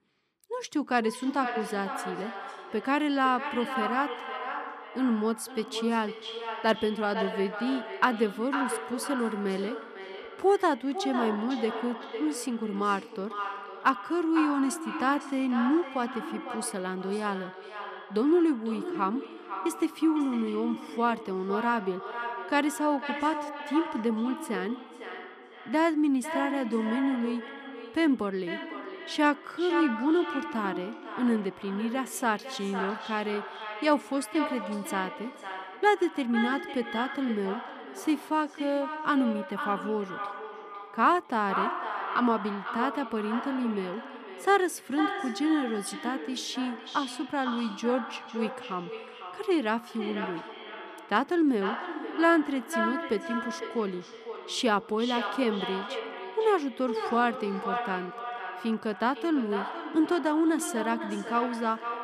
Nu știu care sunt acuzațiile pe care l a proferat în mod special, dar pentru a dovedi adevărul spuselor mele, pot aduce mai mult decât un singur martor, a cărui onestitate nu poate fi pusă la îndoială. Domnului Wickham este fiul unui om foarte onorabil care s-a ocupat timp de mulți ani de administrarea domeniului Pemberley. Și a cărui bună purtare, în îndeplinirea sarcinilor care i-au fost încredințate, l-a determinat pe tatăl meu să-i facă anumite favoruri. Ca atare, amabilitatea părintelui meu s-a răsfrânt cu generozitate și asupra lui George Wickham, care era fiul lui. Tatăl meu l-a întreținut pe timpul școlii, și apoi la Cambridge, un ajutor foarte important fiindcă tatăl lui, întotdeauna sărac din cauza